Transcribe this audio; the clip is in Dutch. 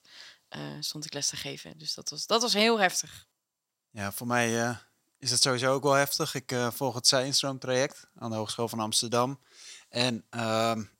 uh, stond ik les te geven. Dus dat was, dat was heel heftig. Ja, voor mij uh, is het sowieso ook wel heftig. Ik uh, volg het Science Room Traject aan de Hogeschool van Amsterdam. en